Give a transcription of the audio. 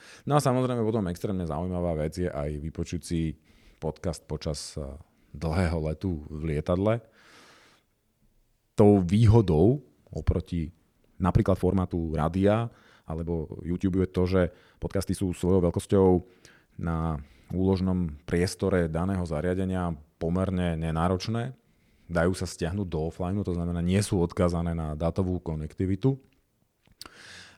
No a samozrejme potom extrémne zaujímavá vec je aj vypočuť si podcast počas dlhého letu v lietadle. Tou výhodou oproti napríklad formátu rádia alebo YouTube je to, že podcasty sú svojou veľkosťou na úložnom priestore daného zariadenia pomerne nenáročné. Dajú sa stiahnuť do offline, to znamená, nie sú odkázané na datovú konektivitu